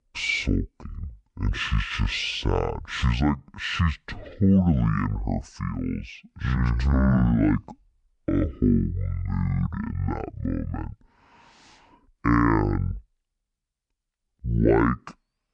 sulking and she's just sad she's like she's totally in her feels she's mm-hmm. totally like a whole mood in that moment and like